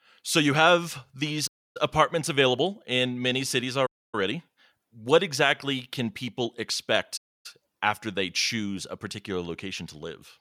so you have these apartments available in many cities already what exactly can people expect after they choose a particular location to live